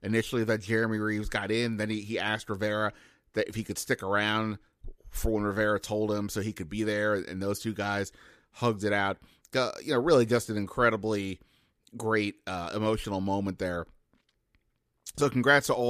initially that jeremy reeves got in then he, he asked rivera that if he could stick around for when rivera told him so he could be there and those two guys hugged it out you know really just an incredibly great uh, emotional moment there so congrats to